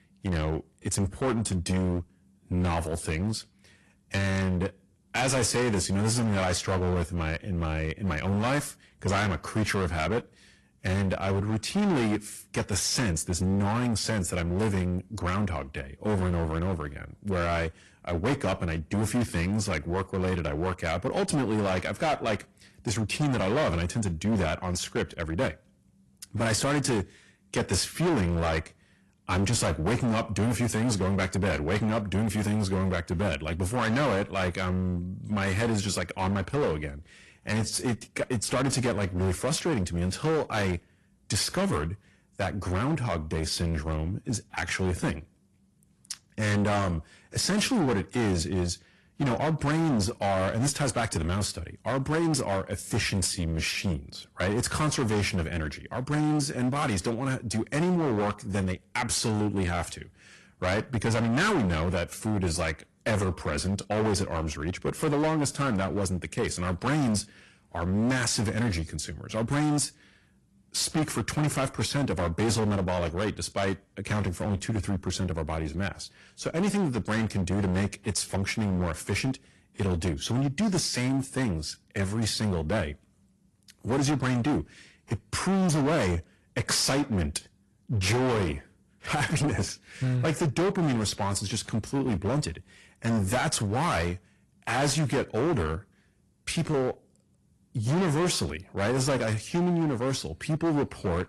you know it's important to do novel things. And as I say this, you know this is something that I struggle with in my in my in my own life because I am a creature of habit and I would routinely get the sense, this gnawing sense that I'm living groundhog day over and over and over again where I I wake up and I do a few things like work related, I work out, but ultimately like I've got like this routine that I love and I tend to do that on script every day. But I started to get this feeling like I'm just like waking up, doing a few things, going back to bed, waking up, doing a few things, going back to bed. Like before I know it, like i um, my head is just like on my pillow again. And it's it it started to get like really frustrating to me until I discovered that groundhog day syndrome is actually a thing. And um Essentially, what it is, is, you know, our brains are, and this ties back to the mouse study, our brains are efficiency machines, right? It's conservation of energy. Our brains and bodies don't want to do any more work than they absolutely have to, right? Because, I mean, now we know that food is like ever present, always at arm's reach, but for the longest time, that wasn't the case. And our brains are massive energy consumers. Our brains, speak for 25% of our basal metabolic rate despite accounting for only 2 to 3% of our body's mass. So anything that the brain can do to make its functioning more efficient, it'll do. So when you do the same things every single day, what does your brain do? It prunes away excitement, joy, happiness. Mm. Like the dopamine response is just completely blunted, and that's why as you get older, people Universally, right? It's like a human universal. People report